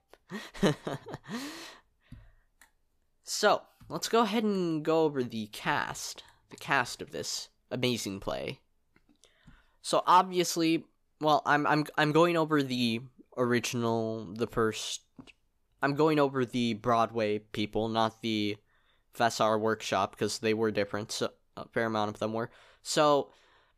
so, let's go ahead and go over the cast, the cast of this amazing play so obviously well I'm, I'm i'm going over the original the first i'm going over the broadway people not the fessar workshop because they were different so a fair amount of them were so